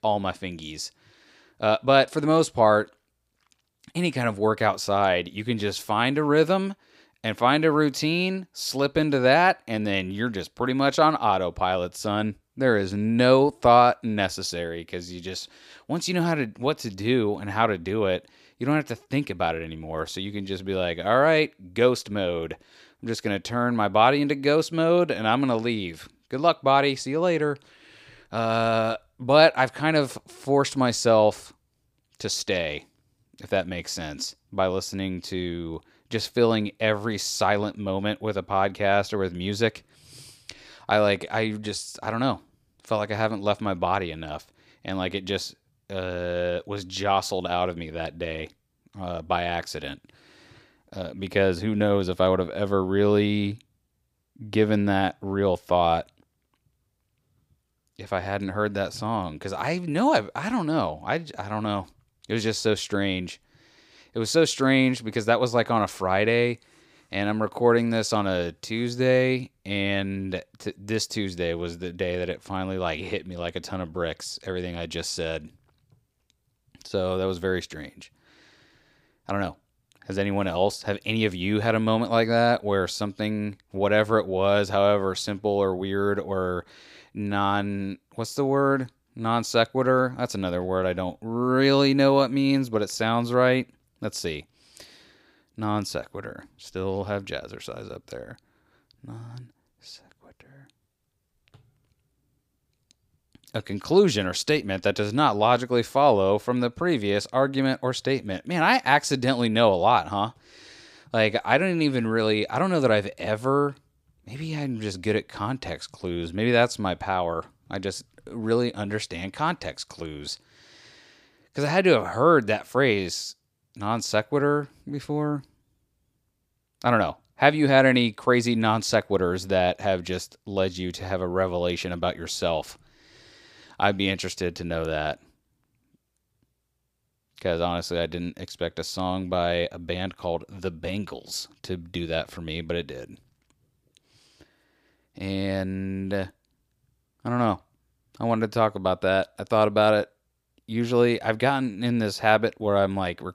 all my fingies. Uh, but for the most part, any kind of work outside, you can just find a rhythm and find a routine, slip into that, and then you're just pretty much on autopilot, son. There is no thought necessary because you just once you know how to what to do and how to do it, you don't have to think about it anymore. So you can just be like, all right, ghost mode i'm just going to turn my body into ghost mode and i'm going to leave good luck body see you later uh, but i've kind of forced myself to stay if that makes sense by listening to just filling every silent moment with a podcast or with music i like i just i don't know felt like i haven't left my body enough and like it just uh, was jostled out of me that day uh, by accident uh, because who knows if i would have ever really given that real thought if i hadn't heard that song because i know I've, i don't know I, I don't know it was just so strange it was so strange because that was like on a friday and i'm recording this on a tuesday and t- this tuesday was the day that it finally like hit me like a ton of bricks everything i just said so that was very strange i don't know has anyone else, have any of you had a moment like that where something, whatever it was, however simple or weird or non what's the word? Non sequitur? That's another word I don't really know what means, but it sounds right. Let's see. Non-sequitur. Still have jazzer size up there. Non. A conclusion or statement that does not logically follow from the previous argument or statement. Man, I accidentally know a lot, huh? Like, I don't even really, I don't know that I've ever, maybe I'm just good at context clues. Maybe that's my power. I just really understand context clues. Because I had to have heard that phrase non sequitur before. I don't know. Have you had any crazy non sequiturs that have just led you to have a revelation about yourself? I'd be interested to know that. Because honestly, I didn't expect a song by a band called The Bangles to do that for me, but it did. And uh, I don't know. I wanted to talk about that. I thought about it. Usually, I've gotten in this habit where I'm like